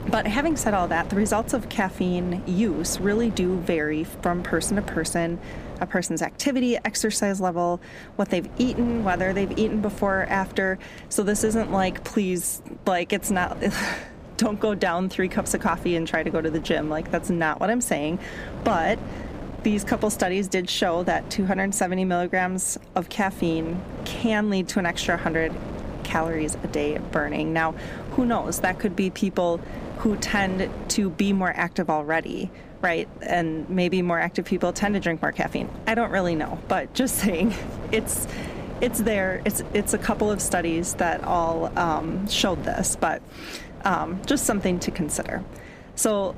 But having said all that, the results of caffeine use really do vary from person to person, a person's activity, exercise level, what they've eaten, whether they've eaten before or after. So this isn't like, please, like, it's not, don't go down three cups of coffee and try to go to the gym. Like, that's not what I'm saying. But these couple studies did show that 270 milligrams of caffeine can lead to an extra 100 calories a day of burning now who knows that could be people who tend to be more active already right and maybe more active people tend to drink more caffeine i don't really know but just saying it's it's there it's it's a couple of studies that all um, showed this but um, just something to consider so